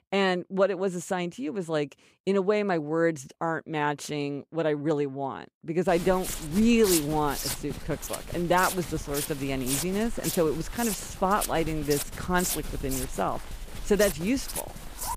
And what it was assigned to you was like, in a way, my words aren't matching what I really want, because I don't really want a soup cookbook, And that was the source of the uneasiness, and so it was kind of spotlighting this conflict within yourself. So that's useful.